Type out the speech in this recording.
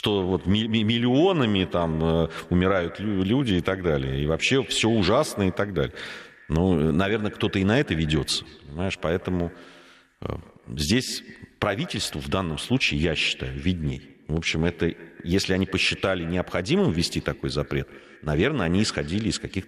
вот миллионами там умирают люди и так далее. И вообще все ужасно и так далее. Ну, наверное, кто-то и на это ведется, понимаешь, поэтому здесь... Правительству в данном случае, я считаю, видней. В общем, это, если они посчитали необходимым ввести такой запрет, наверное, они исходили из